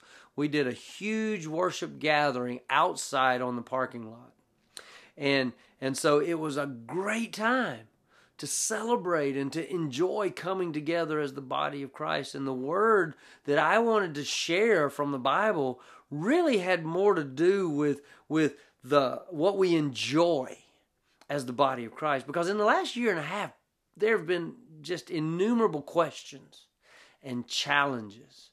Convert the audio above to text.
We did a huge worship gathering outside on the parking lot. And and so it was a great time. To celebrate and to enjoy coming together as the body of Christ. And the word that I wanted to share from the Bible really had more to do with, with the, what we enjoy as the body of Christ. Because in the last year and a half, there have been just innumerable questions and challenges